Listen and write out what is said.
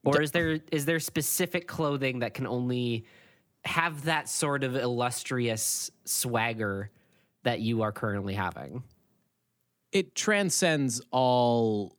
Or is there D- is there specific clothing that can only have that sort of illustrious swagger that you are currently having? it transcends all